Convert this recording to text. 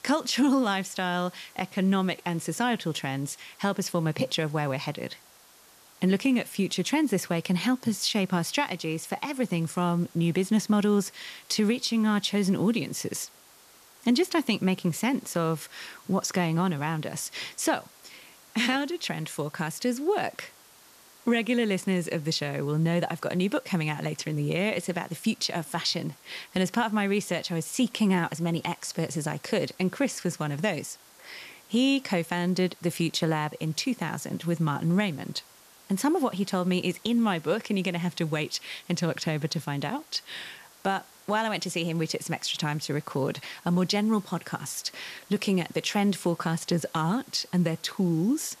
Cultural, lifestyle, economic, and societal trends help us form a picture of where we're headed. And looking at future trends this way can help us shape our strategies for everything from new business models to reaching our chosen audiences. And just, I think, making sense of what's going on around us. So, how do trend forecasters work? Regular listeners of the show will know that I've got a new book coming out later in the year. It's about the future of fashion. And as part of my research, I was seeking out as many experts as I could. And Chris was one of those. He co founded the Future Lab in 2000 with Martin Raymond. And some of what he told me is in my book, and you're gonna to have to wait until October to find out. But while I went to see him, we took some extra time to record a more general podcast looking at the trend forecasters art and their tools,